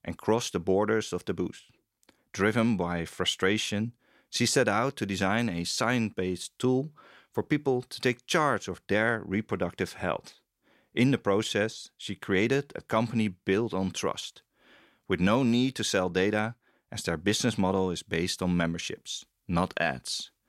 and crossed the borders of the booth. Driven by frustration, she set out to design a science based tool. For people to take charge of their reproductive health. In the process, she created a company built on trust, with no need to sell data, as their business model is based on memberships, not ads.